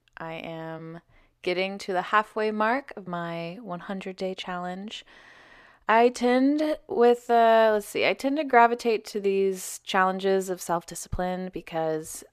I am getting to the halfway mark of my 100-day challenge. I tend with uh, let's see. I tend to gravitate to these challenges of self-discipline because